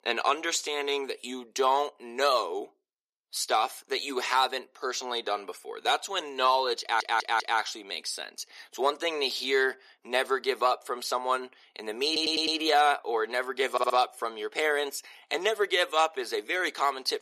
and understanding that you don't know stuff that you haven't personally done before. That's when knowledge actually makes sense. It's one thing to hear, never give up from someone in the media or never give up from your parents and never give up is a very common